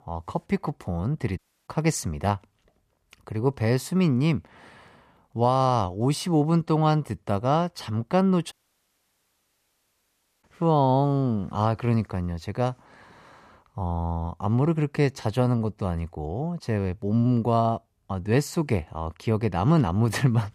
어, 커피 쿠폰 드리도록 하겠습니다. 그리고 배수민님와 55분 동안 듣다가 잠깐 놓쳤는데 후아 그러니까요 제가. 어, 안무를 그렇게 자주 하는 것도 아니고, 제 몸과 뇌 속에 어, 기억에 남은 안무들만